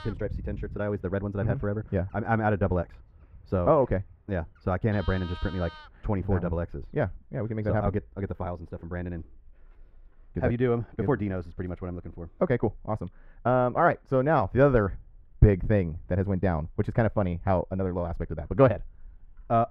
pinstripe C ten shirts that I always the red ones that I've mm-hmm. had forever. Yeah. I'm I'm at a double X. So Oh, okay. Yeah. So I can't have Brandon just print me like twenty four double one. X's. Yeah. Yeah, we can make that so happen. I'll get I'll get the files and stuff from Brandon and get have you do them before get. Dino's is pretty much what I'm looking for. Okay, cool, awesome. Um, all right, so now the other big thing that has went down, which is kind of funny, how another little aspect of that. But go ahead.